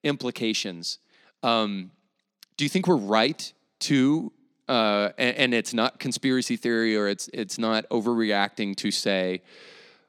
implications, um, do you think we're right to, uh, and, and it's not conspiracy theory or it's it's not overreacting to say,